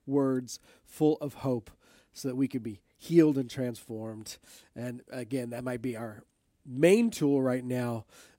words full of hope so that we can be healed and transformed. And again, that might be our. Main tool right now,